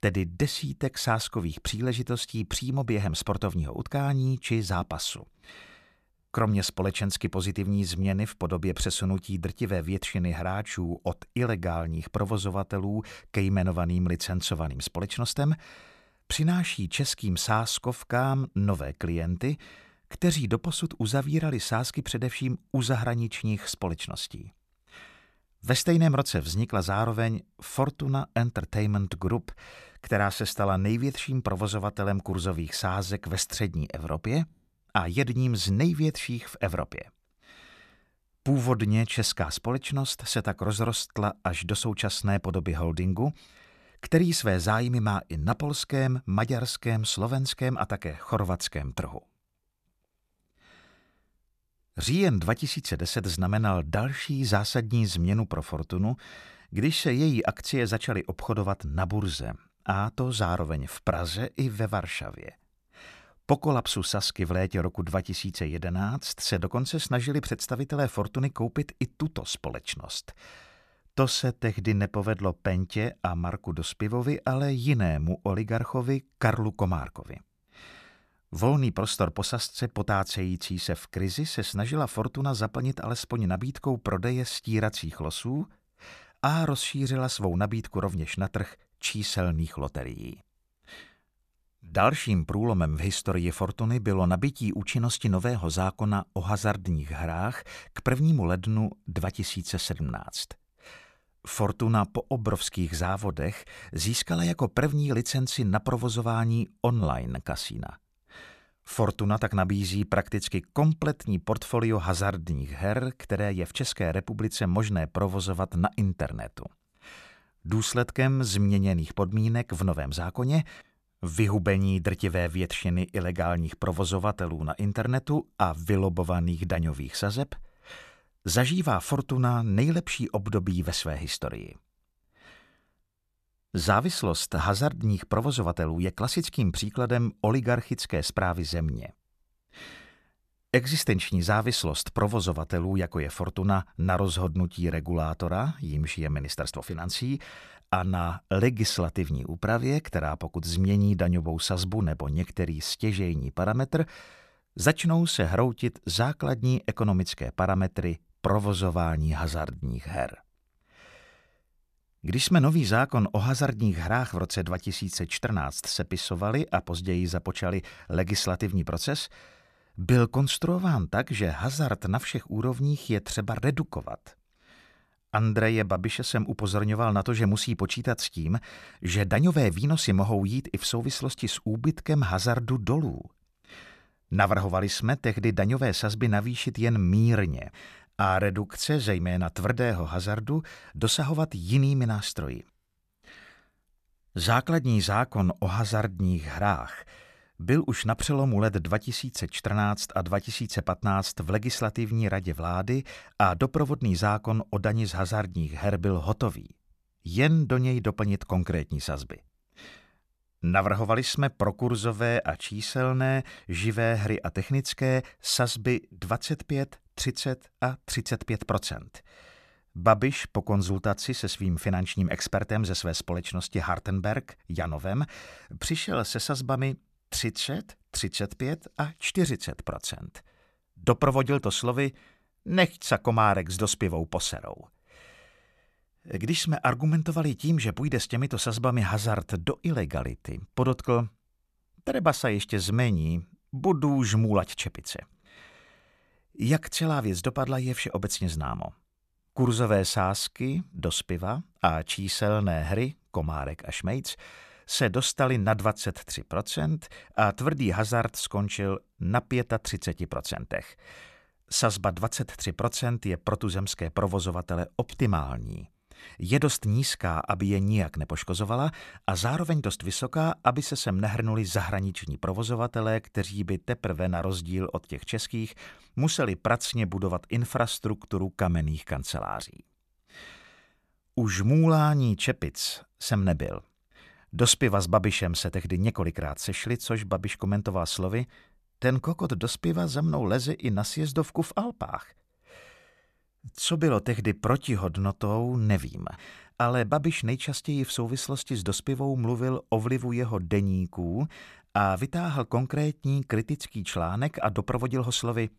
tedy desítek sáskových příležitostí přímo během sportovního utkání či zápasu. Kromě společensky pozitivní změny v podobě přesunutí drtivé většiny hráčů od ilegálních provozovatelů ke jmenovaným licencovaným společnostem, přináší českým sáskovkám nové klienty, kteří doposud uzavírali sásky především u zahraničních společností. Ve stejném roce vznikla zároveň Fortuna Entertainment Group, která se stala největším provozovatelem kurzových sázek ve střední Evropě a jedním z největších v Evropě. Původně česká společnost se tak rozrostla až do současné podoby holdingu, který své zájmy má i na polském, maďarském, slovenském a také chorvatském trhu. Říjen 2010 znamenal další zásadní změnu pro Fortunu, když se její akcie začaly obchodovat na burze, a to zároveň v Praze i ve Varšavě. Po kolapsu Sasky v létě roku 2011 se dokonce snažili představitelé Fortuny koupit i tuto společnost. To se tehdy nepovedlo Pentě a Marku Dospivovi, ale jinému oligarchovi Karlu Komárkovi. Volný prostor posazce potácející se v krizi se snažila Fortuna zaplnit alespoň nabídkou prodeje stíracích losů a rozšířila svou nabídku rovněž na trh číselných loterií. Dalším průlomem v historii Fortuny bylo nabití účinnosti nového zákona o hazardních hrách k 1. lednu 2017. Fortuna po obrovských závodech získala jako první licenci na provozování online kasína. Fortuna tak nabízí prakticky kompletní portfolio hazardních her, které je v České republice možné provozovat na internetu. Důsledkem změněných podmínek v novém zákoně, vyhubení drtivé většiny ilegálních provozovatelů na internetu a vylobovaných daňových sazeb, zažívá Fortuna nejlepší období ve své historii. Závislost hazardních provozovatelů je klasickým příkladem oligarchické zprávy země. Existenční závislost provozovatelů, jako je fortuna, na rozhodnutí regulátora, jimž je ministerstvo financí, a na legislativní úpravě, která pokud změní daňovou sazbu nebo některý stěžejní parametr, začnou se hroutit základní ekonomické parametry provozování hazardních her. Když jsme nový zákon o hazardních hrách v roce 2014 sepisovali a později započali legislativní proces, byl konstruován tak, že hazard na všech úrovních je třeba redukovat. Andreje Babiše jsem upozorňoval na to, že musí počítat s tím, že daňové výnosy mohou jít i v souvislosti s úbytkem hazardu dolů. Navrhovali jsme tehdy daňové sazby navýšit jen mírně. A redukce, zejména tvrdého hazardu, dosahovat jinými nástroji. Základní zákon o hazardních hrách byl už na přelomu let 2014 a 2015 v Legislativní radě vlády a doprovodný zákon o daní z hazardních her byl hotový, jen do něj doplnit konkrétní sazby. Navrhovali jsme pro kurzové a číselné, živé hry a technické sazby 25 30 a 35 Babiš po konzultaci se svým finančním expertem ze své společnosti Hartenberg, Janovem, přišel se sazbami 30, 35 a 40 Doprovodil to slovy nechť sa komárek s dospěvou poserou. Když jsme argumentovali tím, že půjde s těmito sazbami hazard do ilegality, podotkl, „Třeba se ještě zmení, budu žmůlať čepice. Jak celá věc dopadla, je vše obecně známo. Kurzové sásky, dospiva a číselné hry, komárek a šmejc, se dostaly na 23% a tvrdý hazard skončil na 35%. Sazba 23% je pro tuzemské provozovatele optimální je dost nízká, aby je nijak nepoškozovala a zároveň dost vysoká, aby se sem nehrnuli zahraniční provozovatelé, kteří by teprve na rozdíl od těch českých museli pracně budovat infrastrukturu kamenných kanceláří. Už můlání čepic jsem nebyl. Dospiva s Babišem se tehdy několikrát sešli, což Babiš komentoval slovy, ten kokot dospiva za mnou leze i na sjezdovku v Alpách. Co bylo tehdy protihodnotou, nevím. Ale Babiš nejčastěji v souvislosti s dospivou mluvil o vlivu jeho deníků a vytáhl konkrétní kritický článek a doprovodil ho slovy